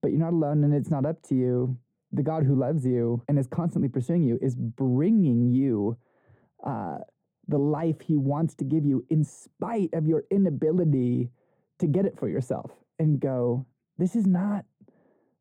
but you're not alone and it's not up to you. The God who loves you and is constantly pursuing you is bringing you uh, the life he wants to give you in spite of your inability to get it for yourself and go this is not